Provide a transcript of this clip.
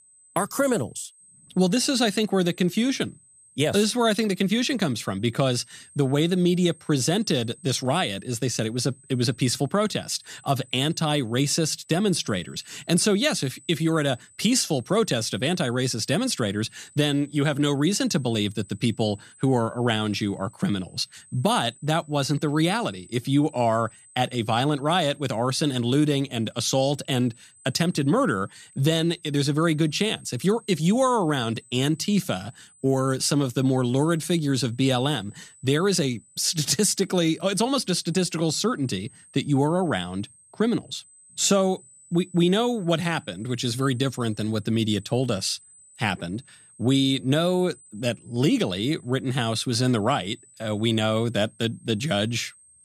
are criminals. Well, this is, I think, where the confusion. Yes. So this is where I think the confusion comes from because the way the media presented this riot is they said it was a it was a peaceful protest of anti-racist demonstrators and so yes if, if you're at a peaceful protest of anti-racist demonstrators then you have no reason to believe that the people who are around you are criminals but that wasn't the reality if you are at a violent riot with arson and looting and assault and attempted murder then there's a very good chance if you're if you are around antifa or some of the more lurid figures of BLM, there is a statistically—it's almost a statistical certainty—that you are around criminals. So we we know what happened, which is very different than what the media told us happened. We know that legally, Rittenhouse was in the right. Uh, we know that the the judge